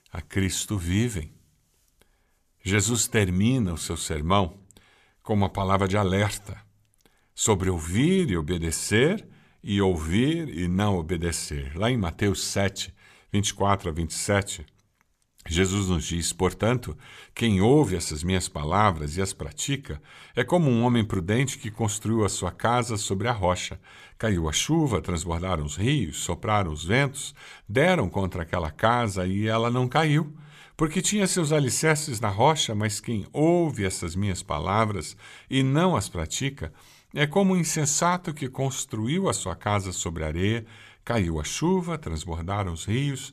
a Cristo vivem. Jesus termina o seu sermão com uma palavra de alerta sobre ouvir e obedecer, e ouvir e não obedecer. Lá em Mateus 7, 24 a 27. Jesus nos diz, portanto, quem ouve essas minhas palavras e as pratica é como um homem prudente que construiu a sua casa sobre a rocha. Caiu a chuva, transbordaram os rios, sopraram os ventos, deram contra aquela casa e ela não caiu, porque tinha seus alicerces na rocha, mas quem ouve essas minhas palavras e não as pratica, é como um insensato que construiu a sua casa sobre a areia, Caiu a chuva, transbordaram os rios,